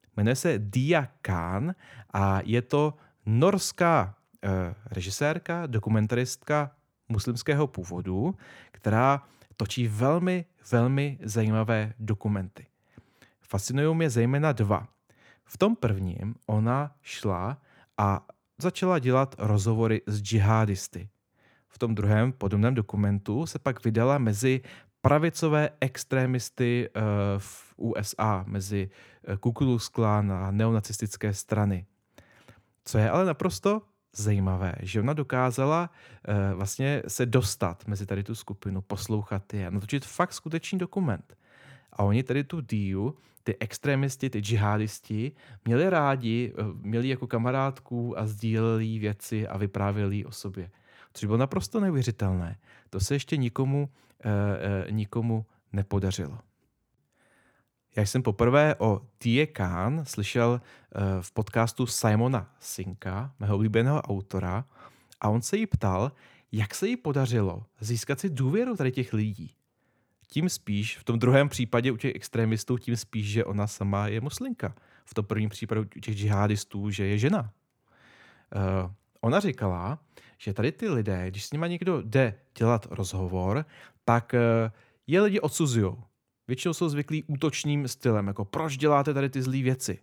Jmenuje se Dia Khan a je to norská režisérka, dokumentaristka muslimského původu, která točí velmi, velmi zajímavé dokumenty. Fascinují mě zejména dva. V tom prvním ona šla a začala dělat rozhovory s džihadisty. V tom druhém podobném dokumentu se pak vydala mezi pravicové extrémisty e, v USA, mezi Kukulus a neonacistické strany. Co je ale naprosto zajímavé, že ona dokázala e, vlastně se dostat mezi tady tu skupinu, poslouchat je a je fakt skutečný dokument. A oni tady tu díu ty extremisti, ty džihadisti měli rádi, měli jako kamarádku a sdíleli věci a vyprávěli o sobě což bylo naprosto neuvěřitelné. To se ještě nikomu, e, e, nikomu nepodařilo. Já jsem poprvé o Tie slyšel e, v podcastu Simona Sinka, mého oblíbeného autora, a on se jí ptal, jak se jí podařilo získat si důvěru tady těch lidí. Tím spíš, v tom druhém případě u těch extremistů, tím spíš, že ona sama je muslinka. V tom prvním případě u těch džihadistů, že je žena. E, ona říkala, že tady ty lidé, když s nimi někdo jde dělat rozhovor, tak je lidi odsuzují. Většinou jsou zvyklí útočným stylem, jako proč děláte tady ty zlý věci.